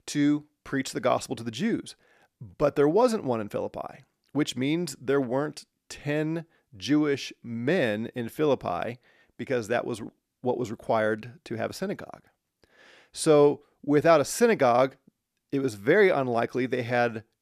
to Preach the gospel to the Jews, but there wasn't one in Philippi, which means there weren't ten Jewish men in Philippi, because that was what was required to have a synagogue. So, without a synagogue, it was very unlikely they had